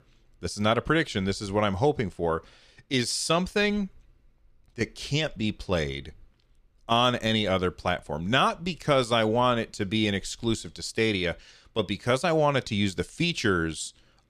this is not a prediction this is what i'm hoping for is something that can't be played on any other platform not because i want it to be an exclusive to stadia but because i want it to use the features